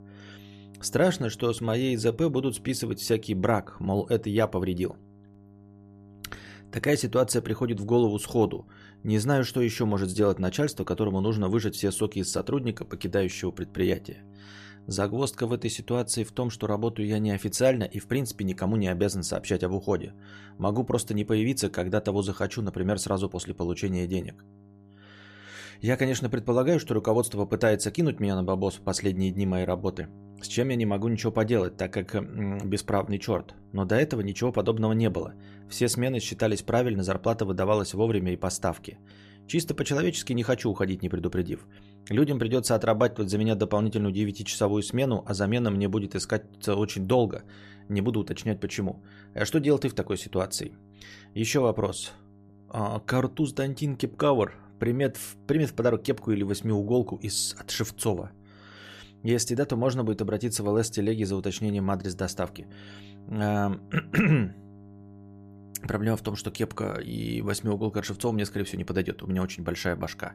Страшно, что с моей ЗП будут списывать всякий брак, мол, это я повредил. Такая ситуация приходит в голову сходу. Не знаю, что еще может сделать начальство, которому нужно выжать все соки из сотрудника, покидающего предприятие. Загвоздка в этой ситуации в том, что работаю я неофициально и в принципе никому не обязан сообщать об уходе. Могу просто не появиться, когда того захочу, например, сразу после получения денег. Я, конечно, предполагаю, что руководство пытается кинуть меня на бабос в последние дни моей работы. С чем я не могу ничего поделать, так как э, бесправный черт. Но до этого ничего подобного не было. Все смены считались правильно, зарплата выдавалась вовремя и поставки. Чисто по-человечески не хочу уходить, не предупредив. Людям придется отрабатывать за меня дополнительную 9-часовую смену, а замена мне будет искать очень долго. Не буду уточнять почему. А что делать ты в такой ситуации? Еще вопрос. А, Картуз Дантин Кепкавер примет, примет в подарок кепку или восьмиуголку из от Шевцова. Если да, то можно будет обратиться в ЛС Телеги за уточнением адрес доставки. А, Проблема в том, что кепка и угол коршевцов мне, скорее всего, не подойдет. У меня очень большая башка.